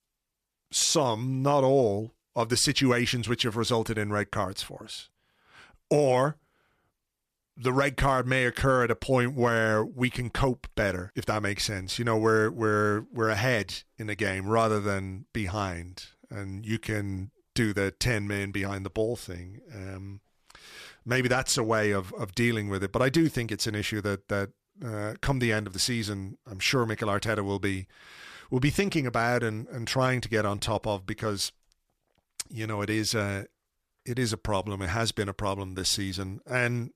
some not all of the situations which have resulted in red cards for us or the red card may occur at a point where we can cope better, if that makes sense. You know, we're, we're, we're ahead in the game rather than behind. And you can do the 10 men behind the ball thing. Um, maybe that's a way of, of, dealing with it. But I do think it's an issue that, that uh, come the end of the season, I'm sure Mikel Arteta will be, will be thinking about and, and trying to get on top of, because, you know, it is a, it is a problem. It has been a problem this season, and